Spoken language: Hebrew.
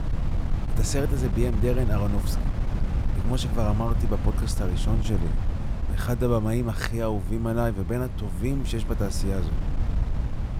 את הסרט הזה ביים דרן אהרונובסקי. וכמו שכבר אמרתי בפודקאסט הראשון שלי, ואחד הבמאים הכי אהובים עליי, ובין הטובים שיש בתעשייה הזאת.